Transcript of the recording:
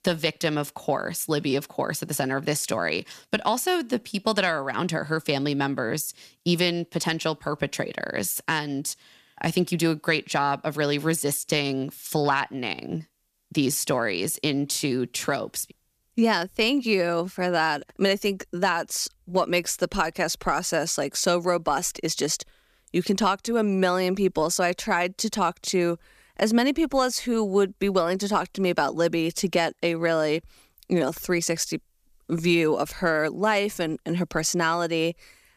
the victim, of course, Libby, of course, at the center of this story, but also the people that are around her, her family members, even potential perpetrators. And I think you do a great job of really resisting flattening these stories into tropes. Yeah, thank you for that. I mean, I think that's what makes the podcast process like so robust is just you can talk to a million people. So I tried to talk to as many people as who would be willing to talk to me about Libby to get a really you know 360 view of her life and and her personality